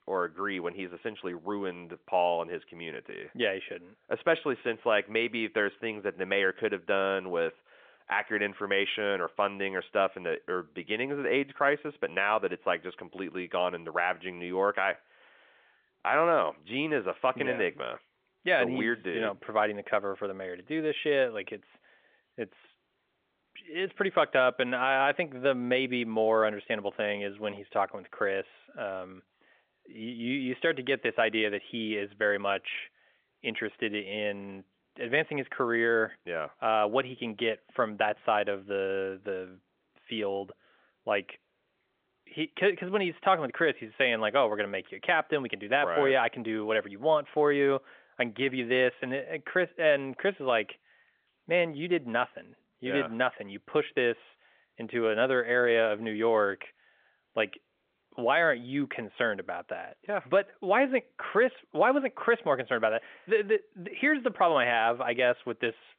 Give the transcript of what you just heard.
or agree when he's essentially ruined paul and his community yeah he shouldn't especially since like maybe if there's things that the mayor could have done with accurate information or funding or stuff in the or beginnings of the aids crisis but now that it's like just completely gone into ravaging new york i i don't know gene is a fucking yeah. enigma yeah so weird he's, dude. you know providing the cover for the mayor to do this shit like it's it's it's pretty fucked up, and I, I think the maybe more understandable thing is when he's talking with Chris. Um, you you start to get this idea that he is very much interested in advancing his career. Yeah. Uh, what he can get from that side of the the field, like because he, when he's talking with Chris, he's saying like, oh, we're gonna make you a captain. We can do that right. for you. I can do whatever you want for you. I can give you this. And, it, and Chris and Chris is like, man, you did nothing. You yeah. did nothing. You pushed this into another area of New York, like, why aren't you concerned about that? Yeah, but why isn't chris why wasn't Chris more concerned about that? The, the, the, here's the problem I have, I guess, with this